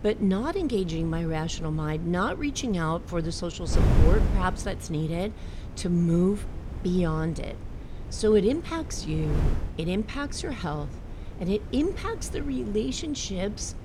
but not engaging my rational mind, not reaching out for the social support perhaps that's needed to move beyond it. So, it impacts you, it impacts your health, and it impacts the relationships